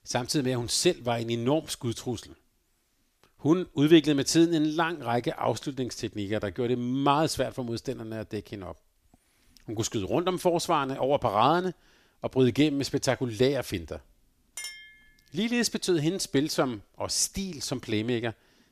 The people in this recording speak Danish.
samtidig med at hun selv var en enorm skudtrussel. Hun udviklede med tiden en lang række afslutningsteknikker, der gjorde det meget svært for modstanderne at dække hende op. Hun kunne skyde rundt om forsvarerne, over paraderne og bryde igennem med spektakulære finder. Ligeledes betød hendes spil som, og stil som playmaker –